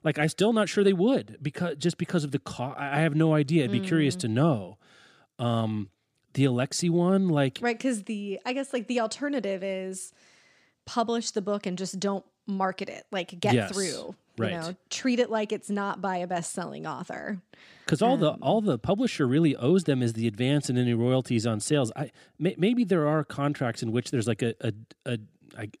like i'm still not sure they would because just because of the co- i have no idea i'd be mm. curious to know um, the alexi one like right because the i guess like the alternative is publish the book and just don't market it like get yes, through you right. know treat it like it's not by a best-selling author because all, um, the, all the publisher really owes them is the advance and any royalties on sales i may, maybe there are contracts in which there's like a, a, a, a